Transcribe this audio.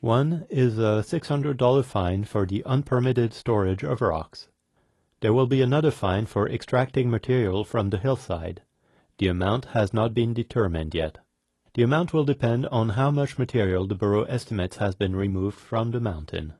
One is a $600 fine for the unpermitted storage of rocks. There will be another fine for extracting material from the hillside. The amount has not been determined yet. The amount will depend on how much material the borough estimates has been removed from the mountain.